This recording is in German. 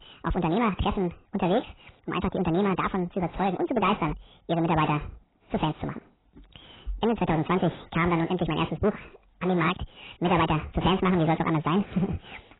auf Unternehmertreffen unterwegs, um einfach die Unternehmer davon zu überzeugen und zu begeistern, ihre Mitarbeiter zu Fans zu machen. Ende 2020 kam dann nun endlich mein erstes Buch an den Markt: Mitarbeiter zu Fans machen, wie soll es auch anders sein?